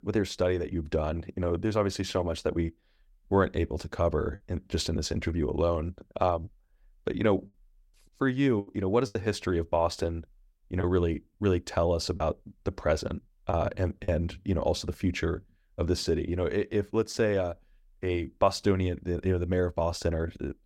with your study that you've done, you know, there's obviously so much that we weren't able to cover in, just in this interview alone. Um, but you know, for you, you know, what does the history of Boston, you know, really really tell us about the present uh, and and you know also the future of the city? You know, if, if let's say uh, a Bostonian, you know, the mayor of Boston or